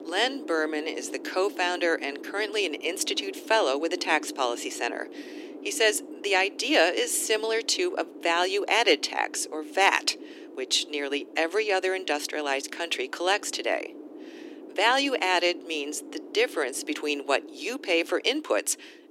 Len Berman is the co founder and currently an Institute Fellow with the Tax Policy Center. He says the idea is similar to a value added tax, or VAT, which nearly every other industrialized country collects today. Value added means the difference between what you pay for inputs